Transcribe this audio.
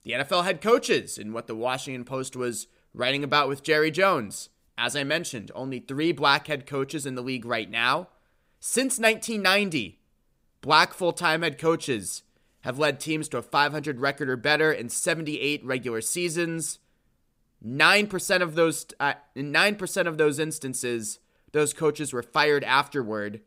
the NFL head coaches and what the Washington Post was writing about with Jerry Jones. As I mentioned, only three black head coaches in the league right now. Since 1990, black full time head coaches. Have led teams to a 500 record or better in 78 regular seasons. Nine percent of those uh, nine percent of those instances, those coaches were fired afterward.